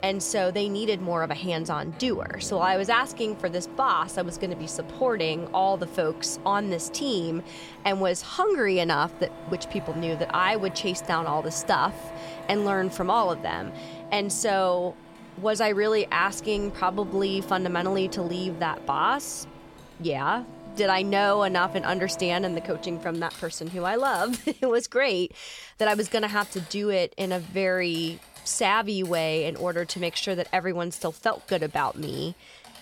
and so they needed more of a hands-on doer. So I was asking for this boss I was going to be supporting all the folks on this team and was hungry enough that which people knew that I would chase down all the stuff and learn from all of them. And so was I really asking probably fundamentally to leave that boss yeah, did I know enough and understand and the coaching from that person who I love. it was great that I was going to have to do it in a very savvy way in order to make sure that everyone still felt good about me.